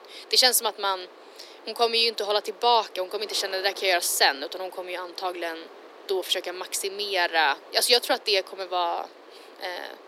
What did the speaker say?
det känns som att man, hon kommer ju inte hålla tillbaka, hon kommer inte känna att det där kan jag göra sen. Utan hon kommer ju antagligen då försöka maximera, alltså jag tror att det kommer vara